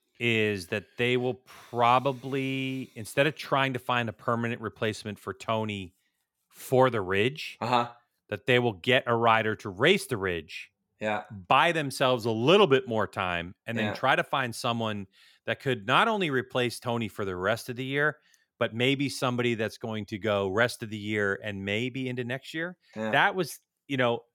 is that they will probably instead of trying to find a permanent replacement for Tony. For the ridge, uh-huh. that they will get a rider to race the ridge, yeah, buy themselves a little bit more time, and yeah. then try to find someone that could not only replace Tony for the rest of the year, but maybe somebody that's going to go rest of the year and maybe into next year. Yeah. That was, you know,